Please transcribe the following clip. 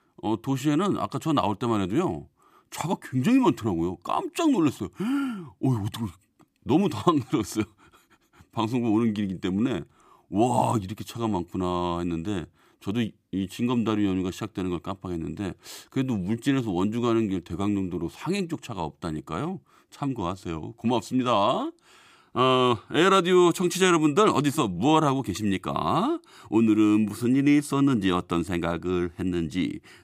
어, 도시에는 아까 저 나올 때만 해도요 차가 굉장히 많더라고요 깜짝 놀랐어요. 에이, 어이 어떻게 너무 당황스러웠어요. 방송국 오는 길이기 때문에 와 이렇게 차가 많구나 했는데 저도 이, 이 진검다리 연휴가 시작되는 걸 깜빡했는데 그래도 물진에서 원주 가는 길 대강릉도로 상행쪽 차가 없다니까요. 참고하세요. 고맙습니다. 어 에어 라디오 청취자 여러분들 어디서 무얼 하고 계십니까? 오늘은 무슨 일이 있었는지 어떤 생각을 했는지